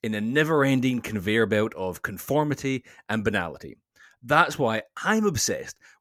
in a never-ending conveyor belt of conformity and banality. That's why I'm obsessed